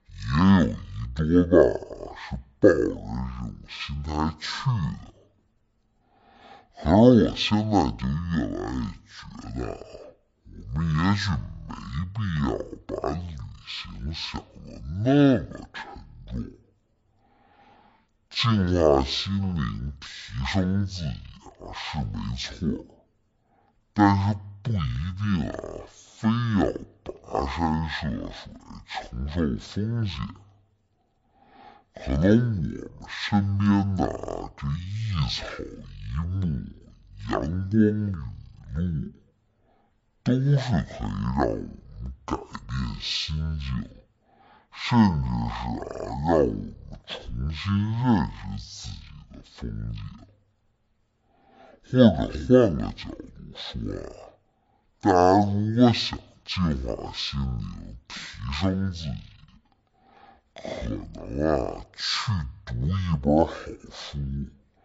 也有一多半啊是抱着这种心态去的。可是我现在就越来越觉得啊，我们也许没必要把旅行想的那么沉重，净化心灵、提升自己啊是没错，但是不一定啊，非要跋山涉水、承受风险。可能我们身边的啊这一草一木、阳光雨露，都是可以让我们改变心境，甚至是啊让我们重新认识自己的风景。或者换个角度说啊。大家如果想净化心灵、提升自己，可能啊去读一本好书